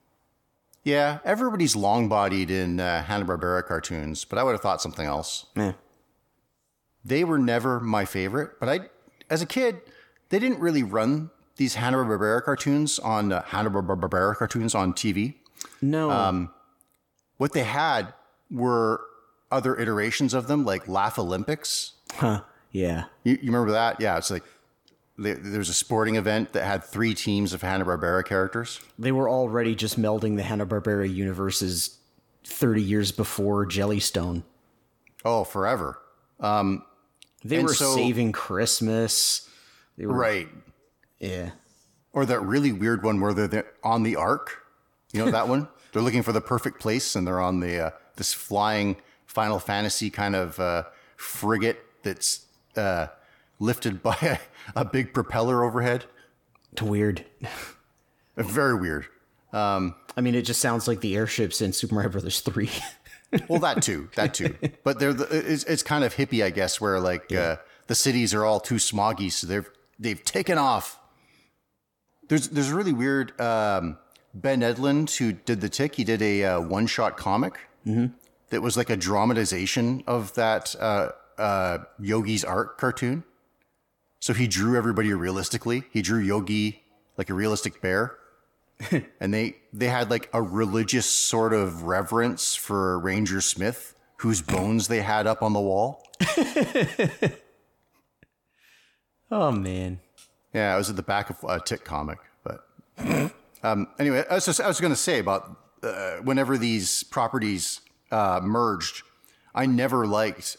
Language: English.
yeah everybody's long-bodied in uh, hanna-barbera cartoons but i would have thought something else eh. they were never my favorite but I, as a kid they didn't really run these Hanna-Barbera cartoons on uh, Hanna-Barbera cartoons on TV? No. Um, what they had were other iterations of them, like Laugh Olympics. Huh, yeah. You, you remember that? Yeah, it's like they, there's a sporting event that had three teams of Hanna-Barbera characters. They were already just melding the Hanna-Barbera universe's 30 years before Jellystone. Oh, forever. Um, they, were so, they were saving Christmas. Right, right. Yeah, or that really weird one where they're on the ark, you know that one? They're looking for the perfect place, and they're on the uh, this flying Final Fantasy kind of uh, frigate that's uh, lifted by a, a big propeller overhead. It's Weird, very weird. Um, I mean, it just sounds like the airships in Super Mario Brothers Three. well, that too, that too. But they're the, it's, it's kind of hippie, I guess. Where like yeah. uh, the cities are all too smoggy, so they've they've taken off. There's, there's a really weird, um, Ben Edlund who did the tick. He did a uh, one-shot comic mm-hmm. that was like a dramatization of that, uh, uh, Yogi's art cartoon. So he drew everybody realistically. He drew Yogi like a realistic bear and they, they had like a religious sort of reverence for Ranger Smith, whose bones they had up on the wall. oh man. Yeah, I was at the back of a Tick comic, but um, anyway, I was, was going to say about uh, whenever these properties uh, merged, I never liked